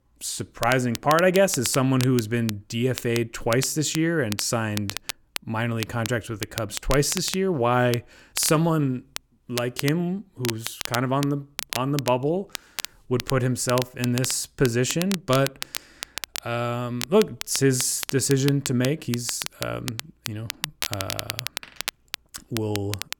surprising part, I guess, is someone who has been DFA'd twice this year and signed minor league contracts with the Cubs twice this year. Why someone like him, who's kind of on the on the bubble would put himself in this position but um, look it's his decision to make he's um, you know uh, will